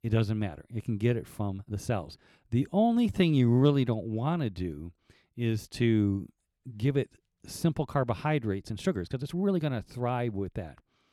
it doesn't matter. It can get it from the cells. The only thing you really don't want to do is to give it simple carbohydrates and sugars because it's really going to thrive with that